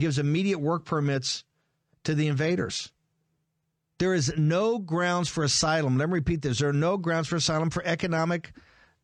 gives immediate work permits to the invaders. there is no grounds for asylum. let me repeat this. there are no grounds for asylum for economic